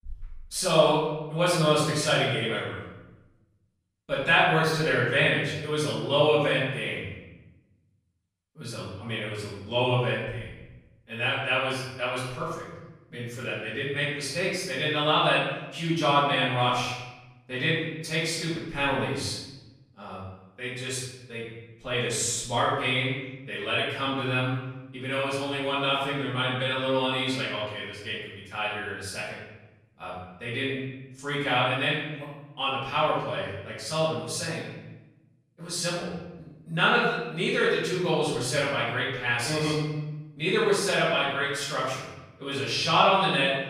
So it wasn't the most exciting game ever. But that works to their advantage. It was a low event game. It was a I mean, it was a low event game. And that that was that was perfect. I mean, for them. They didn't make mistakes. They didn't allow that huge odd man rush. They didn't take stupid penalties. Uh, they just they played a smart game. They let it come to them, even though it was only one nothing. There might have been a little unease, like okay, this game could be tied here in a second. Uh, they didn't freak out. And then on the power play, like Sullivan was saying, it was simple. None of the, neither of the two goals were set up by great passes. Mm-hmm. Neither was set up by great structure. It was a shot on the net.